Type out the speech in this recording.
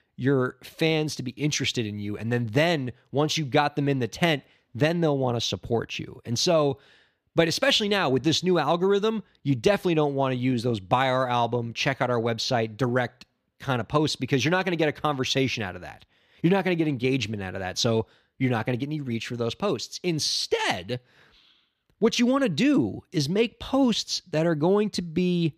your fans to be interested in you and then then once you've got them in the tent then they'll want to support you and so but especially now with this new algorithm you definitely don't want to use those buy our album check out our website direct kind of posts because you're not going to get a conversation out of that you're not going to get engagement out of that so you're not going to get any reach for those posts instead what you want to do is make posts that are going to be